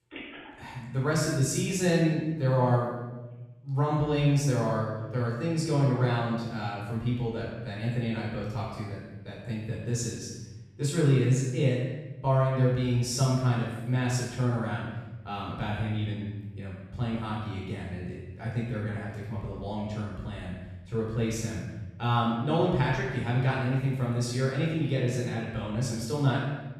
the rest of the season. There are rumblings. There are there are things going around uh, from people that, that Anthony and I both talked to that, that think that this is this really is it. Barring there being some kind of massive turnaround um, about him, even you know playing hockey again, it, it, I think they're going to have to come up with a long term plan to replace him. Um, Nolan Patrick, you haven't gotten anything from this year. Anything you get is an added bonus. I'm still not